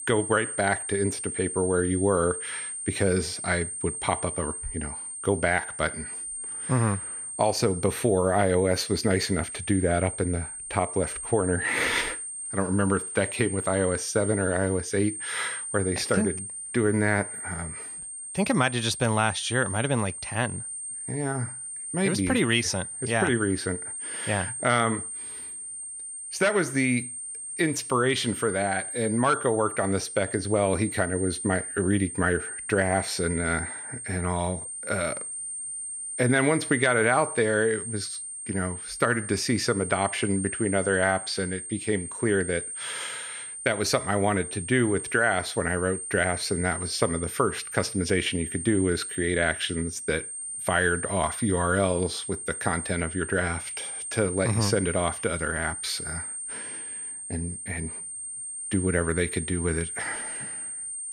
go right back to Instapaper where you were, because I would pop up a you know go back button. Mm-hmm. Also, before iOS was nice enough to do that up in the top left corner, I don't remember if that came with iOS seven or iOS eight, where they started. Doing that, um, I think it might have just been last year. It might have been like ten. Yeah, it, it was pretty year. recent. It's yeah. pretty recent. Yeah. Um, so that was the inspiration for that. And Marco worked on the spec as well. He kind of was my reading my drafts and uh, and all. Uh. And then once we got it out there, it was you know started to see some adoption between other apps, and it became clear that. That was something I wanted to do with drafts when I wrote drafts, and that was some of the first customization you could do was create actions that fired off URLs with the content of your draft to let uh-huh. you send it off to other apps, uh, and and do whatever they could do with it.